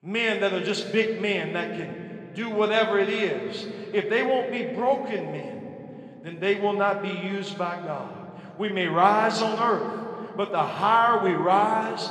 men that are just big men that can do whatever it is. If they won't be broken men, then they will not be used by God. We may rise on earth, but the higher we rise,